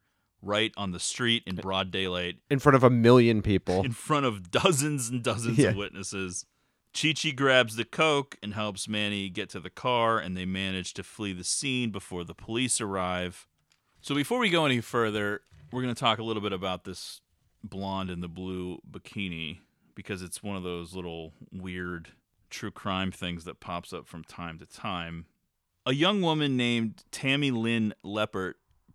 right on the street in broad daylight in front of a million people in front of dozens and dozens yeah. of witnesses. Chi Chi grabs the coke and helps Manny get to the car, and they manage to flee the scene before the police arrive. So, before we go any further, we're going to talk a little bit about this blonde in the blue bikini because it's one of those little weird true crime things that pops up from time to time. A young woman named Tammy Lynn Leppert.